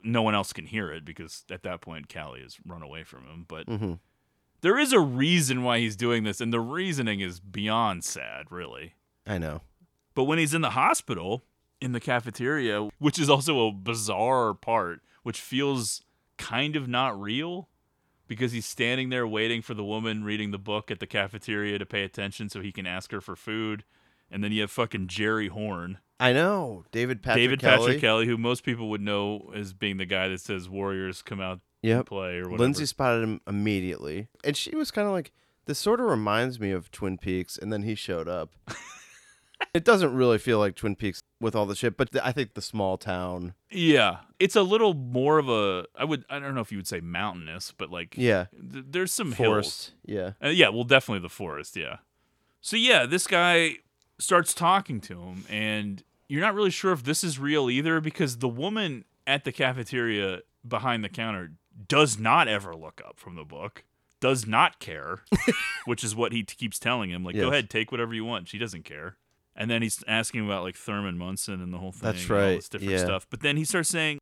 No one else can hear it because at that point, Callie has run away from him. But mm-hmm. there is a reason why he's doing this. And the reasoning is beyond sad, really. I know. But when he's in the hospital, in the cafeteria, which is also a bizarre part, which feels kind of not real because he's standing there waiting for the woman reading the book at the cafeteria to pay attention so he can ask her for food and then you have fucking Jerry Horn. I know David Patrick David Kelly. Patrick Kelly who most people would know as being the guy that says Warriors come out yep. to play or whatever. Lindsay spotted him immediately. And she was kind of like this sort of reminds me of Twin Peaks and then he showed up. it doesn't really feel like Twin Peaks with all the shit, but th- I think the small town. Yeah. It's a little more of a, I would, I don't know if you would say mountainous, but like, yeah. Th- there's some forest, hills. Yeah. Uh, yeah. Well, definitely the forest. Yeah. So, yeah, this guy starts talking to him, and you're not really sure if this is real either, because the woman at the cafeteria behind the counter does not ever look up from the book, does not care, which is what he t- keeps telling him. Like, yes. go ahead, take whatever you want. She doesn't care. And then he's asking about like Thurman Munson and the whole thing. That's right. And all this different yeah. stuff. But then he starts saying,